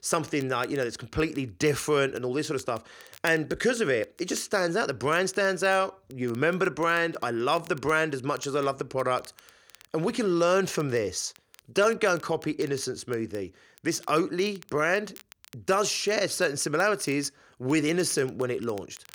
something that you know that's completely different and all this sort of stuff and because of it it just stands out the brand stands out you remember the brand i love the brand as much as i love the product and we can learn from this don't go and copy innocent smoothie this Oatly brand does share certain similarities with Innocent when it launched,